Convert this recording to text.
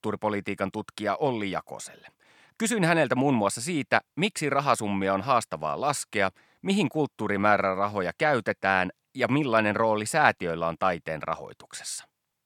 tutkija Olli Jakoselle. Kysyin häneltä muun muassa siitä, miksi rahasummia on haastavaa laskea, mihin kulttuurimäärärahoja rahoja käytetään ja millainen rooli säätiöillä on taiteen rahoituksessa.